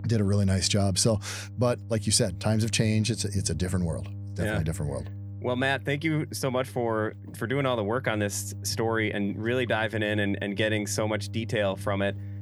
yeah, did a really nice job. So, but like you said, times have changed. It's a, it's a different world. Definitely yeah. a different world. Well Matt thank you so much for for doing all the work on this story and really diving in and and getting so much detail from it